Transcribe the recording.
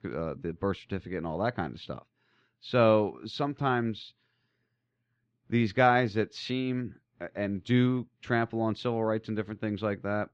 uh, the birth certificate and all that kind of stuff. So sometimes these guys that seem and do trample on civil rights and different things like that.